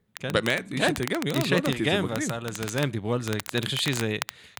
Okay. כן. באמת? אי כן. לא שהתרגם, יואב, לא ידעתי, זה מגדיל. אי שהתרגם ועשה לזה, זה, הם דיברו על זה, אני חושב שזה,